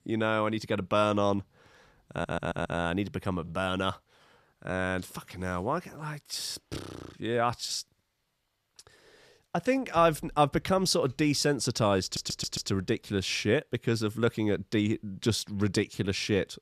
you know i need to get a burn on uh, i need to become a burner and fucking hell why can't i just, yeah i just I think I've I've become sort of desensitised to ridiculous shit because of looking at de- just ridiculous shit